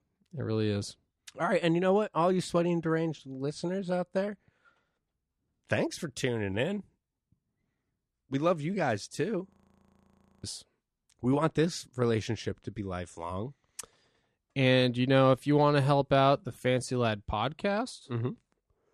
It really is. All right, and you know what? All you sweating and deranged listeners out there, thanks for tuning in. We love you guys too, always. We want this relationship to be lifelong. And you know, if you want to help out the Fancy Lad podcast, mm-hmm.